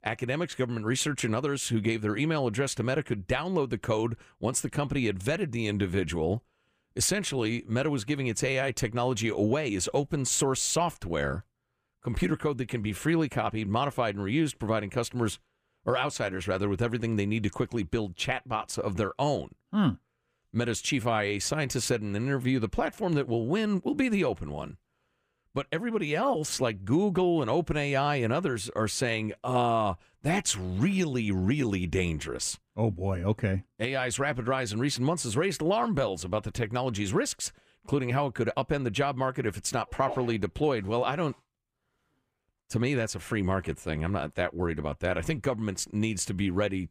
Academics, government research, and others who gave their email address to Meta could download the code once the company had vetted the individual. Essentially, Meta was giving its AI technology away as open source software. Computer code that can be freely copied, modified, and reused, providing customers or outsiders, rather, with everything they need to quickly build chatbots of their own. Huh. Meta's chief IA scientist said in an interview the platform that will win will be the open one. But everybody else, like Google and OpenAI and others, are saying, uh, that's really, really dangerous. Oh boy, okay. AI's rapid rise in recent months has raised alarm bells about the technology's risks, including how it could upend the job market if it's not properly deployed. Well, I don't. To me, that's a free market thing. I'm not that worried about that. I think government needs to be ready